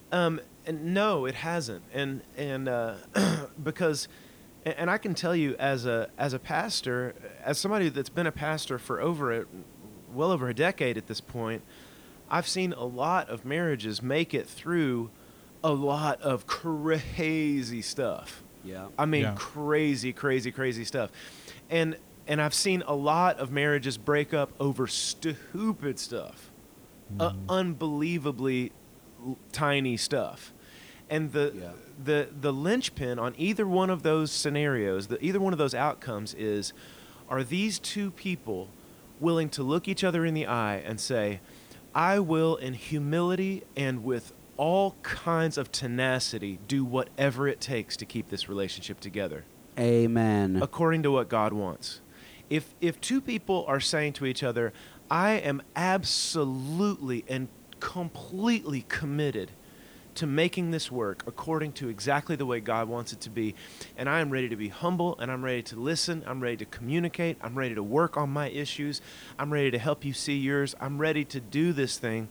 Um, and no, it hasn't. And and uh, because, and I can tell you as a as a pastor, as somebody that's been a pastor for over a, well over a decade at this point, I've seen a lot of marriages make it through a lot of crazy stuff. Yeah. I mean yeah. crazy crazy crazy stuff. And and I've seen a lot of marriages break up over stupid stuff. Mm. Uh, unbelievably tiny stuff. And the yeah. the the linchpin on either one of those scenarios, the either one of those outcomes is are these two people willing to look each other in the eye and say I will in humility and with all kinds of tenacity do whatever it takes to keep this relationship together. Amen. According to what God wants. If, if two people are saying to each other, I am absolutely and completely committed to making this work according to exactly the way God wants it to be, and I am ready to be humble and I'm ready to listen, I'm ready to communicate, I'm ready to work on my issues, I'm ready to help you see yours, I'm ready to do this thing.